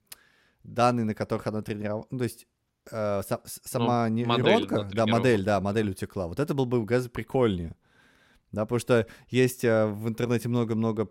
данные, на которых она тренировалась, то есть сама неродка, да, модель, да, модель утекла, вот это было бы в прикольнее да, потому что есть в интернете много-много